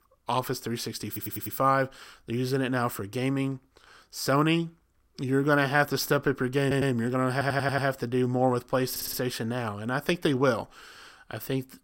office 365 they're using it now for gaming sony you're going to have to step up your game you're going to have to do more with playstation now and i think they will i think